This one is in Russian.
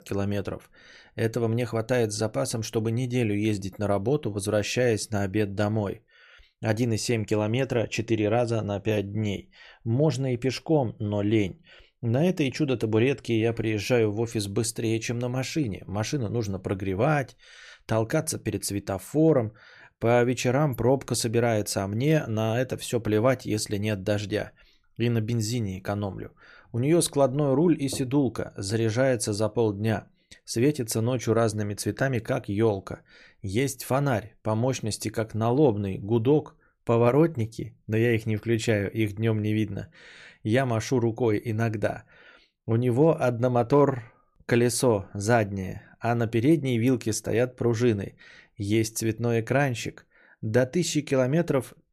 километров. Этого мне хватает с запасом, чтобы неделю ездить на работу, возвращаясь на обед домой 1,7 километра 4 раза на 5 дней. Можно и пешком, но лень. На этой чудо-табуретке я приезжаю в офис быстрее, чем на машине. Машину нужно прогревать, толкаться перед светофором. По вечерам пробка собирается, а мне на это все плевать, если нет дождя и на бензине экономлю. У нее складной руль и сидулка, заряжается за полдня. Светится ночью разными цветами, как елка. Есть фонарь, по мощности как налобный, гудок, поворотники, но да я их не включаю, их днем не видно. Я машу рукой иногда. У него одномотор, колесо заднее, а на передней вилке стоят пружины. Есть цветной экранчик. До тысячи километров